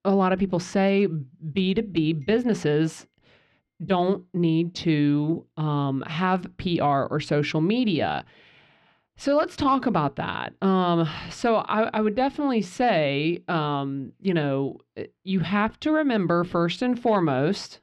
a lot of people say B2B businesses don't need to um, have PR or social media. So let's talk about that. Um, so I, I would definitely say, um, you know, you have to remember, first and foremost,